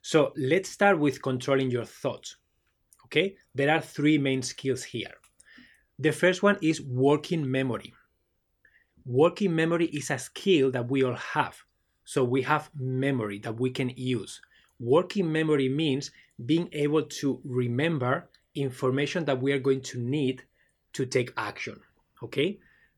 So let's start with controlling your thoughts. Okay, there are three main skills here. The first one is working memory. Working memory is a skill that we all have. So we have memory that we can use. Working memory means being able to remember information that we are going to need to take action. Okay